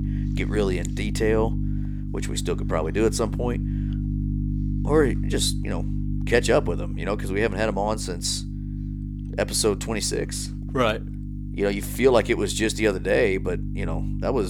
get really in detail, which we still could probably do at some point, or just you know catch up with them, you know, because we haven't had them on since episode 26. Right. You know, you feel like it was just the other day, but you know, that